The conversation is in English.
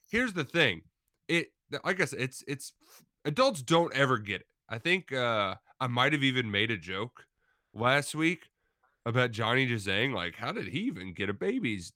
here's the thing it like I guess it's it's adults don't ever get it. I think uh I might have even made a joke last week about Johnny saying like how did he even get a baby's